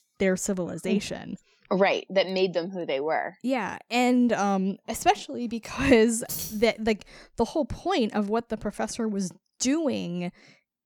their civilization right that made them who they were yeah and um especially because that like the whole point of what the professor was doing